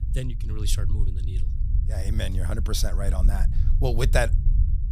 then you can really start moving the needle. Yeah, amen. You're 100% right on that. Well, with that,